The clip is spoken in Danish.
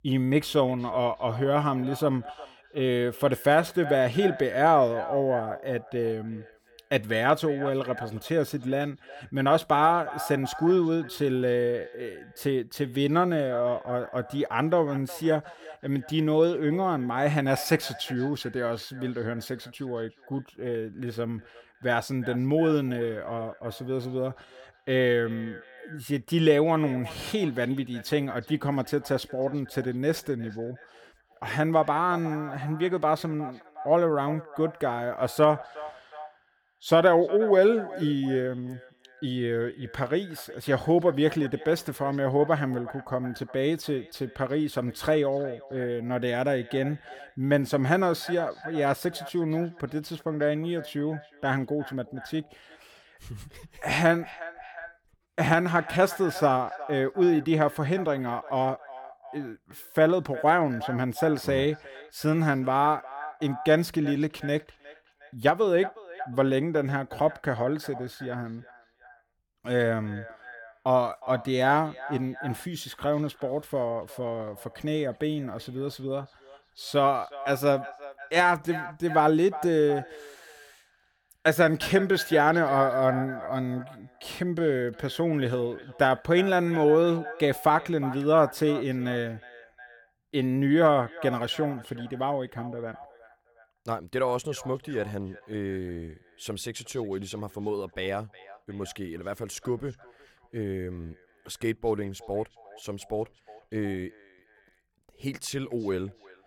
i mix-zonen og, og høre ham ligesom øh, for det første være helt beæret over at, øh, at være til OL, repræsentere sit land, men også bare sende skud ud til, øh, til, til vinderne og, og, og de andre, hvor siger, at de er noget yngre end mig, han er 26, så det er også vildt at høre en 26-årig gut øh, ligesom, være sådan den modende og og så videre så videre. Øhm, de laver nogle helt vanvittige ting og de kommer til at tage sporten til det næste niveau. Og han var bare en, han virkede bare som en all around good guy og så så er der jo OL i, øhm, i, øh, i Paris. Altså jeg håber virkelig det bedste for ham. Jeg håber han vil kunne komme tilbage til til Paris om tre år, øh, når det er der igen. Men som han også siger, jeg er 26 nu på det tidspunkt, der er jeg 29 der er han er god til matematik. Han, han har kastet sig øh, ud i de her forhindringer og øh, faldet på røven, som han selv sagde, siden han var en ganske lille knægt. Jeg ved ikke, hvor længe den her krop kan holde sig, det siger han. Øhm, og, og det er en, en fysisk krævende sport for, for, for knæ og ben osv. Og så, videre, så, videre. så altså, ja, det, det var lidt. Øh, Altså en kæmpe stjerne og, og, en, og en kæmpe personlighed, der på en eller anden måde gav faklen videre til en, øh, en nyere generation, fordi det var jo ikke ham, der vandt. Nej, det er da også noget smukt i, at han øh, som 26-årig ligesom har formået at bære, måske eller i hvert fald skubbe øh, skateboarding sport, som sport øh, helt til OL,